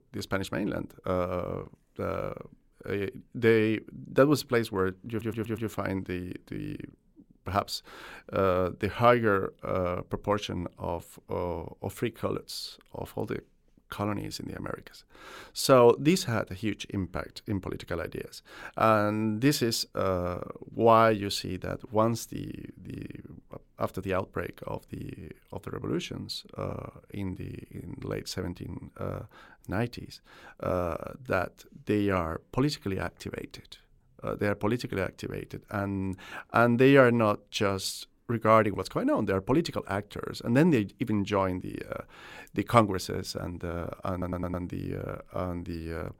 the Spanish mainland, uh, the, uh, they that was a place where you find the the. Perhaps uh, the higher uh, proportion of, uh, of free coloreds of all the colonies in the Americas. So, this had a huge impact in political ideas. And this is uh, why you see that once the, the after the outbreak of the, of the revolutions uh, in, the, in the late 1790s, uh, uh, that they are politically activated. Uh, they are politically activated, and and they are not just regarding what's going on. They are political actors, and then they even join the uh, the congresses and uh, and the uh, and the